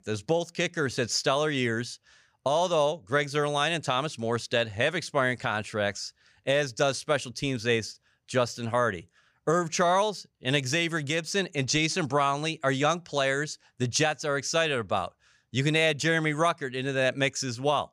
as both kickers had stellar years, although Greg Zerline and Thomas Morstead have expiring contracts, as does special teams ace Justin Hardy. Irv Charles and Xavier Gibson and Jason Brownlee are young players the Jets are excited about. You can add Jeremy Ruckert into that mix as well.